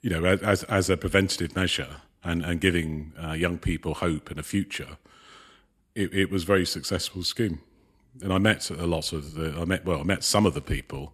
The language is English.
you know, as as a preventative measure and and giving uh, young people hope and a future, it it was a very successful scheme. And I met a lot of the I met well I met some of the people